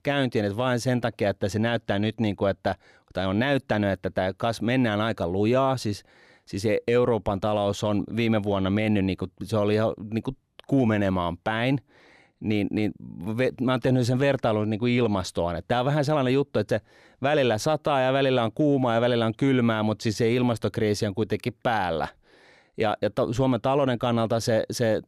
käyntiin, niin että vain sen takia, että se näyttää nyt niin kuin, että tai on näyttänyt, että tämä kas mennään aika lujaa, siis se siis Euroopan talous on viime vuonna mennyt, niin kuin, se oli ihan niin kuumenemaan päin, niin, niin mä oon tehnyt sen vertailun niin ilmastoon, että tämä on vähän sellainen juttu, että se välillä sataa ja välillä on kuumaa ja välillä on kylmää, mutta siis se ilmastokriisi on kuitenkin päällä. Ja, ja ta- Suomen talouden kannalta se, se